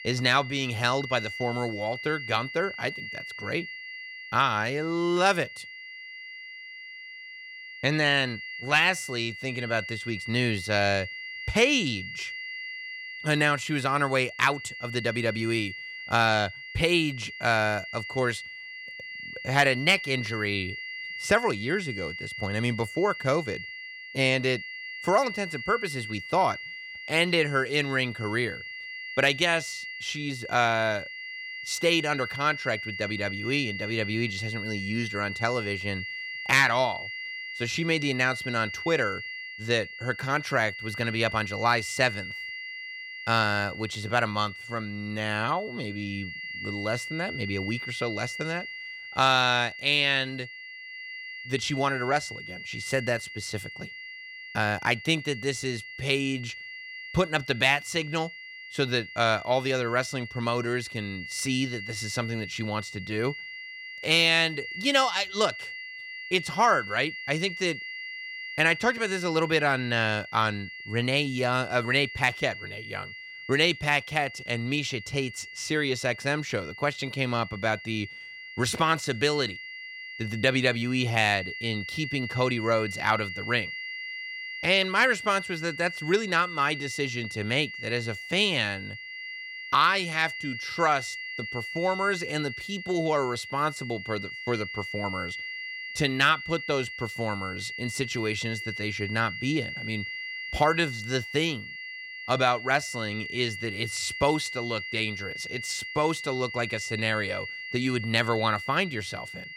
Is now being held by the former Walter Gunther. I think that's great. I love it. And then, lastly, thinking about this week's news, uh, Paige announced she was on her way out of the WWE. Uh, Paige, uh, of course, had a neck injury several years ago at this point. I mean, before COVID. And it, for all intents and purposes, we thought ended her in ring career. But I guess she's uh, stayed under contract with WWE, and WWE just hasn't really used her on television at all. So she made the announcement on Twitter that her contract was going to be up on July 7th, uh, which is about a month from now, maybe a little less than that, maybe a week or so less than that. Uh, and that she wanted to wrestle again. She said that specifically. Uh, I think that this is Paige putting up the bat signal so that uh, all the other wrestling promoters can see that this is something that she wants to do. And you know, I, look, it's hard, right? I think that and I talked about this a little bit on uh, on Renee Young uh, Renee Paquette Renee Young. Renee Paquette and Misha Tate's SiriusXM XM show. The question came up about the responsibility that the WWE had in keeping Cody Rhodes out of the ring. And my response was that that's really not my decision to make. That as a fan, I have to trust the performers and the people who are responsible for the, for the performers to not put those performers in situations that they should not be in. I mean, part of the thing about wrestling is that it's supposed to look dangerous. It's supposed to look like a scenario that you would never want to find yourself in